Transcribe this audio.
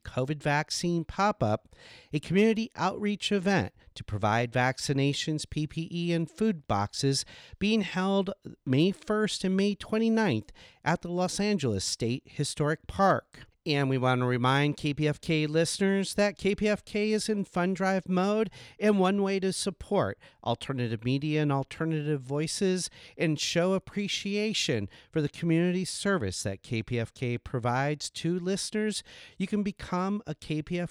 COVID Vaccine Pop Up, a community outreach event to provide vaccinations, PPE, and food boxes, being held May 1st and May 29th at the Los Angeles State Historic Park. And we want to remind KPFK listeners that KPFK is in fun drive mode. And one way to support alternative media and alternative voices and show appreciation for the community service that KPFK provides to listeners, you can become a